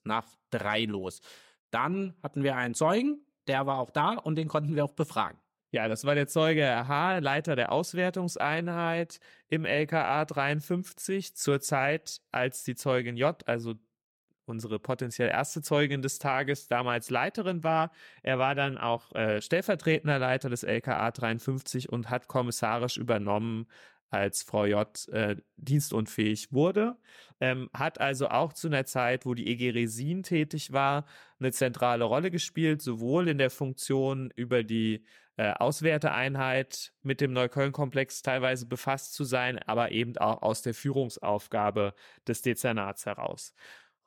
nach drei los. Dann hatten wir einen Zeugen, der war auch da und den konnten wir auch befragen. Ja, das war der Zeuge H, Leiter der Auswertungseinheit im LKA 53. Zur Zeit, als die Zeugin J, also unsere potenziell erste Zeugin des Tages, damals Leiterin war, er war dann auch äh, stellvertretender Leiter des LKA 53 und hat kommissarisch übernommen, als Frau J äh, dienstunfähig wurde. Ähm, hat also auch zu einer Zeit, wo die EG Resin tätig war, eine zentrale Rolle gespielt, sowohl in der Funktion, über die äh, Auswerteeinheit mit dem Neukölln-Komplex teilweise befasst zu sein, aber eben auch aus der Führungsaufgabe des Dezernats heraus.